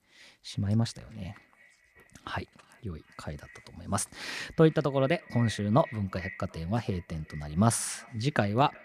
しまいましたよね。はい。良い回だったと思います。といったところで、今週の文化百貨店は閉店となります。次回は